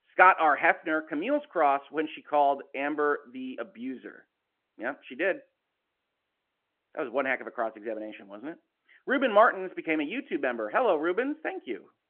Scott R. Hefner, Camille's cross when she called Amber the abuser. Yeah, she did. That was one heck of a cross-examination, wasn't it? Ruben Martins became a YouTube member. Hello, Rubens. Thank you.